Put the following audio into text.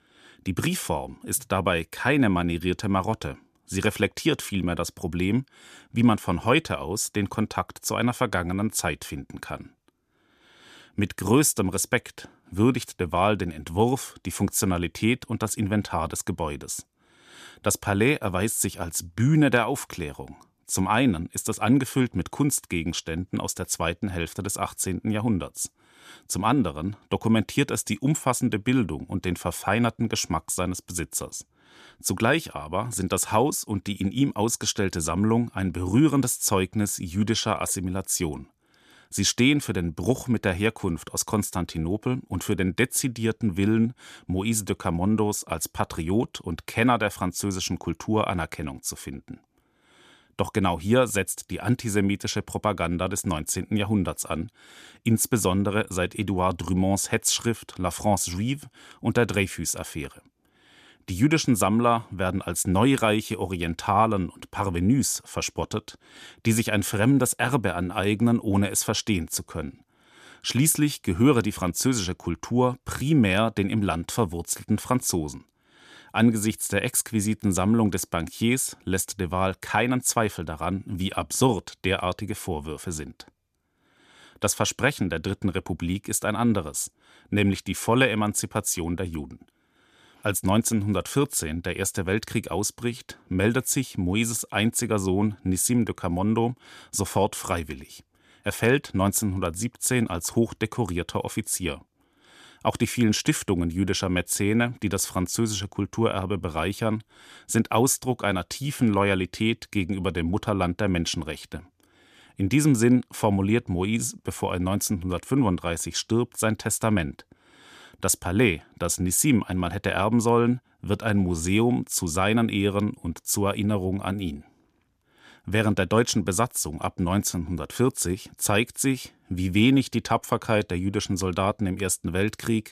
Die Briefform ist dabei keine manierierte Marotte. Sie reflektiert vielmehr das Problem, wie man von heute aus den Kontakt zu einer vergangenen Zeit finden kann. Mit größtem Respekt würdigt der Wahl den Entwurf, die Funktionalität und das Inventar des Gebäudes. Das Palais erweist sich als Bühne der Aufklärung. Zum einen ist es angefüllt mit Kunstgegenständen aus der zweiten Hälfte des 18. Jahrhunderts. Zum anderen dokumentiert es die umfassende Bildung und den verfeinerten Geschmack seines Besitzers. Zugleich aber sind das Haus und die in ihm ausgestellte Sammlung ein berührendes Zeugnis jüdischer Assimilation. Sie stehen für den Bruch mit der Herkunft aus Konstantinopel und für den dezidierten Willen Moise de Camondos als Patriot und Kenner der französischen Kultur Anerkennung zu finden. Doch genau hier setzt die antisemitische Propaganda des 19. Jahrhunderts an, insbesondere seit Edouard Drumonts Hetzschrift La France Juive und der Dreyfus-Affäre. Die jüdischen Sammler werden als neureiche Orientalen und Parvenus verspottet, die sich ein fremdes Erbe aneignen, ohne es verstehen zu können. Schließlich gehöre die französische Kultur primär den im Land verwurzelten Franzosen. Angesichts der exquisiten Sammlung des Bankiers lässt De Waal keinen Zweifel daran, wie absurd derartige Vorwürfe sind. Das Versprechen der Dritten Republik ist ein anderes, nämlich die volle Emanzipation der Juden. Als 1914 der Erste Weltkrieg ausbricht, meldet sich Moises einziger Sohn Nissim de Camondo sofort freiwillig. Er fällt 1917 als hochdekorierter Offizier. Auch die vielen Stiftungen jüdischer Mäzene, die das französische Kulturerbe bereichern, sind Ausdruck einer tiefen Loyalität gegenüber dem Mutterland der Menschenrechte. In diesem Sinn formuliert Moise, bevor er 1935 stirbt, sein Testament. Das Palais, das Nissim einmal hätte erben sollen, wird ein Museum zu seinen Ehren und zur Erinnerung an ihn. Während der deutschen Besatzung ab 1940 zeigt sich, wie wenig die Tapferkeit der jüdischen Soldaten im Ersten Weltkrieg